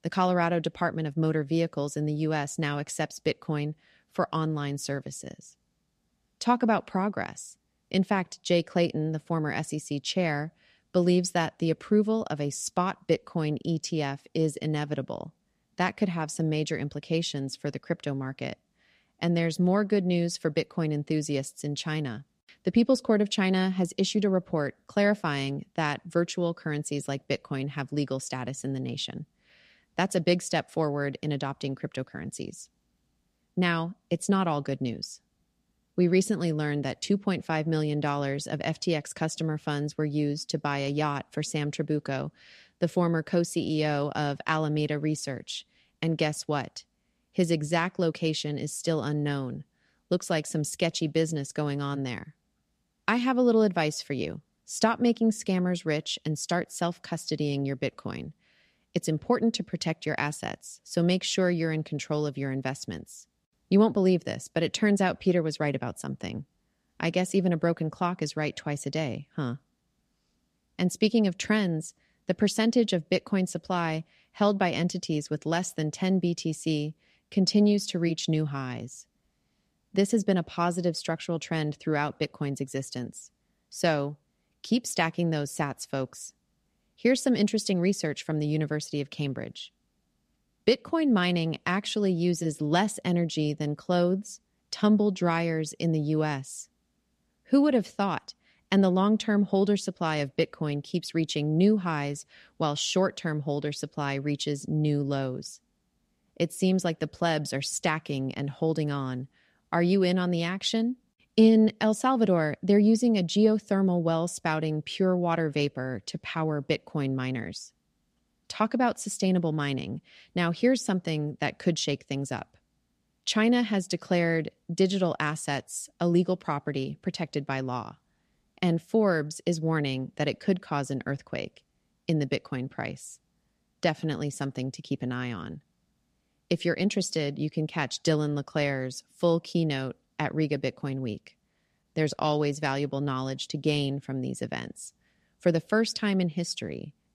The Colorado Department of Motor Vehicles in the US now accepts Bitcoin for online services. Talk about progress. In fact, Jay Clayton, the former SEC chair, believes that the approval of a spot Bitcoin ETF is inevitable. That could have some major implications for the crypto market. And there's more good news for Bitcoin enthusiasts in China. The People's Court of China has issued a report clarifying that virtual currencies like Bitcoin have legal status in the nation. That's a big step forward in adopting cryptocurrencies. Now, it's not all good news. We recently learned that $2.5 million of FTX customer funds were used to buy a yacht for Sam Trabuco, the former co CEO of Alameda Research. And guess what? His exact location is still unknown. Looks like some sketchy business going on there. I have a little advice for you stop making scammers rich and start self custodying your Bitcoin. It's important to protect your assets, so make sure you're in control of your investments. You won't believe this, but it turns out Peter was right about something. I guess even a broken clock is right twice a day, huh? And speaking of trends, the percentage of Bitcoin supply held by entities with less than 10 BTC continues to reach new highs. This has been a positive structural trend throughout Bitcoin's existence. So, keep stacking those sats, folks. Here's some interesting research from the University of Cambridge. Bitcoin mining actually uses less energy than clothes, tumble dryers in the US. Who would have thought? And the long term holder supply of Bitcoin keeps reaching new highs while short term holder supply reaches new lows. It seems like the plebs are stacking and holding on. Are you in on the action? In El Salvador, they're using a geothermal well spouting pure water vapor to power Bitcoin miners talk about sustainable mining now here's something that could shake things up china has declared digital assets a legal property protected by law and forbes is warning that it could cause an earthquake in the bitcoin price definitely something to keep an eye on if you're interested you can catch dylan leclaire's full keynote at riga bitcoin week there's always valuable knowledge to gain from these events for the first time in history